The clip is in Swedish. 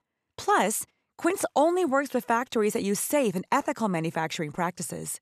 plus quince only works with factories that use safe and ethical manufacturing practices